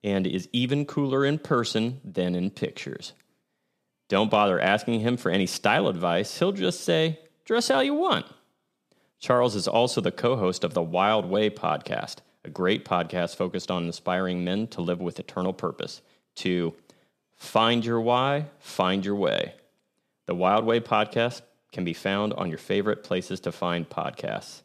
and is even cooler in person than in pictures. Don't bother asking him for any style advice. He'll just say, Dress how you want. Charles is also the co host of the Wild Way podcast, a great podcast focused on inspiring men to live with eternal purpose, to find your why, find your way. The Wild Way podcast. Can be found on your favorite places to find podcasts,